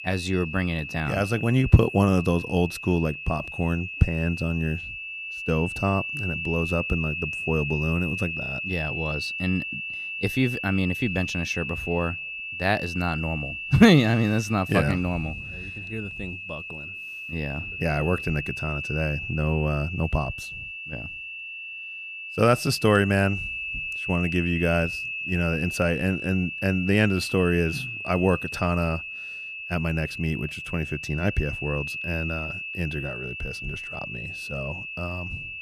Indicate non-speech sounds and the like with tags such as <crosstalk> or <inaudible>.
As you were bringing it down. Yeah, it was like when you put one of those old school, like popcorn pans on your stove top and it blows up in like the foil balloon. It was like that. Yeah, it was. And if you've, I mean, if you've been in a shirt before, that is not normal. <laughs> I mean, that's not fucking yeah. normal. Yeah, you can hear the thing buckling. Yeah. Yeah, I worked in the katana today. No uh, no uh pops. Yeah. So that's the story, man. Just wanted to give you guys, you know, the insight. And and, and the end of the story is I wore a katana at my next meet which is 2015 ipf worlds and uh andrew got really pissed and just dropped me so